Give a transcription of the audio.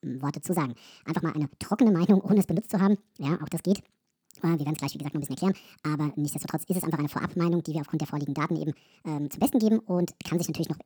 Worte zu sagen. Einfach mal eine trockene Meinung, ohne es benutzt zu haben. Ja, auch das geht. Wir werden es gleich, wie gesagt, noch ein bisschen erklären, aber nichtsdestotrotz ist es einfach eine Vorabmeinung, die wir aufgrund der vorliegenden Daten eben ähm, zum Besten geben und kann sich natürlich noch